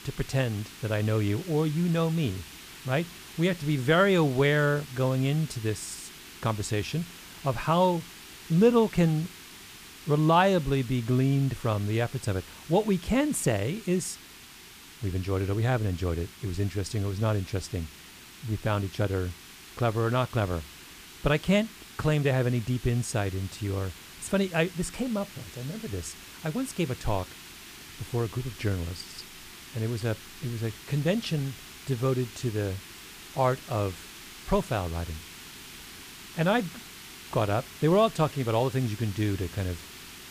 to pretend that I know you or you know me. Right, we have to be very aware going into this conversation of how little can reliably be gleaned from the efforts of it. What we can say is, we've enjoyed it or we haven't enjoyed it. It was interesting or it was not interesting. We found each other clever or not clever. But I can't claim to have any deep insight into your. It's funny. I, this came up once. I remember this. I once gave a talk. Before a group of journalists, and it was a it was a convention devoted to the art of profile writing. And I got up. They were all talking about all the things you can do to kind of uh,